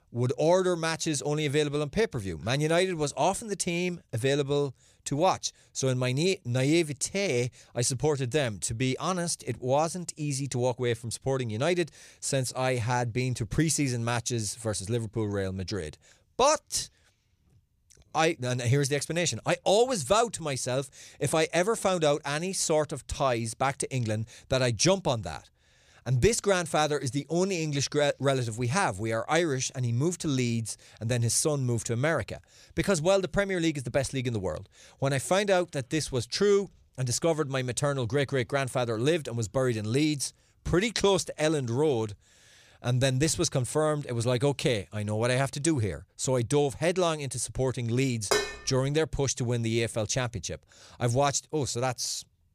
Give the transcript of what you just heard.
Would order matches only available on pay per view. Man United was often the team available to watch. So in my na- naivete, I supported them. To be honest, it wasn't easy to walk away from supporting United since I had been to preseason matches versus Liverpool, Real Madrid, but. I, and here's the explanation I always vowed to myself if I ever found out any sort of ties back to England that i jump on that and this grandfather is the only English gre- relative we have we are Irish and he moved to Leeds and then his son moved to America because well the Premier League is the best league in the world when I found out that this was true and discovered my maternal great great grandfather lived and was buried in Leeds pretty close to Elland Road and then this was confirmed. It was like, okay, I know what I have to do here. So I dove headlong into supporting Leeds during their push to win the AFL Championship. I've watched, oh, so that's